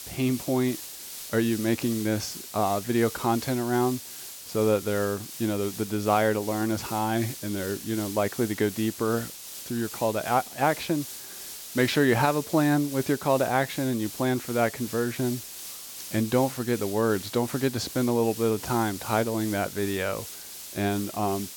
pain point are you making this uh, video content around. So that they're, you know, the the desire to learn is high and they're, you know, likely to go deeper through your call to action. Make sure you have a plan with your call to action and you plan for that conversion. And don't forget the words. Don't forget to spend a little bit of time titling that video and um,